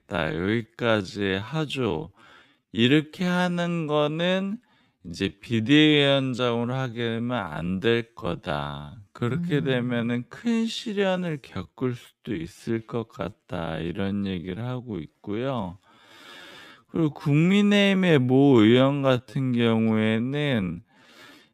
여기까지 하죠. 이렇게 하는 거는 이제 비대위원장으로 하게 되면 안될 거다. 그렇게 되면 음. 큰 시련을 겪을 수도 있을 것 같다. 이런 얘기를 하고 있고요. 그리고 국민의힘의 모 의원 같은 경우에는